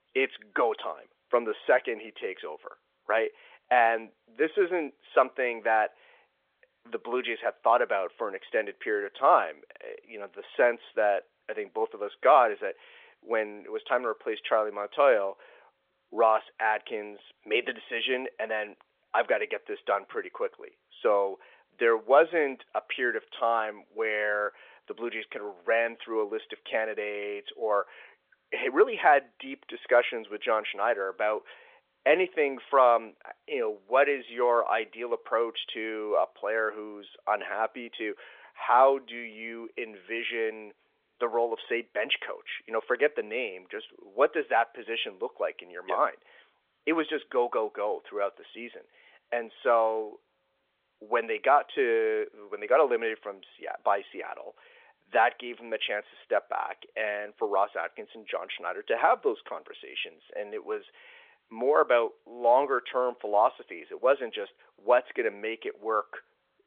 It's go time from the second he takes over, right? And this isn't something that. The Blue Jays have thought about for an extended period of time. You know, the sense that I think both of us got is that when it was time to replace Charlie Montoya, Ross Adkins made the decision, and then I've got to get this done pretty quickly. So there wasn't a period of time where the Blue Jays could kind have of ran through a list of candidates or it really had deep discussions with John Schneider about. Anything from you know what is your ideal approach to a player who's unhappy to how do you envision the role of say bench coach you know forget the name just what does that position look like in your yeah. mind it was just go go go throughout the season and so when they got to when they got eliminated from Se- by Seattle that gave them a the chance to step back and for Ross Atkinson John Schneider to have those conversations and it was. More about longer term philosophies. It wasn't just what's going to make it work